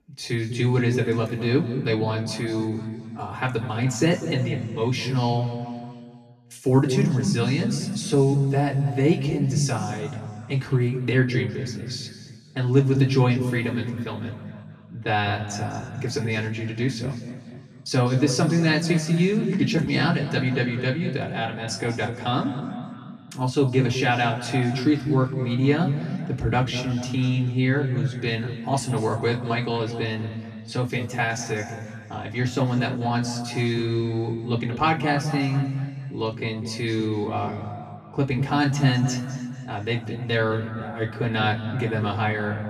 to do what it is that they love to do they want to uh, have the mindset and the emotional fortitude and resilience so that they can decide and create their dream business and live with the joy and freedom and fulfillment that uh, gives them the energy to do so so, if this is something that speaks to you, you can check me out at www.adamesco.com. Also, give a shout out to Truthwork Media, the production team here, who's been awesome to work with. Michael has been so fantastic. Uh, if you're someone that wants to look into podcasting, look into uh, clipping content, uh, they have I could not give them a higher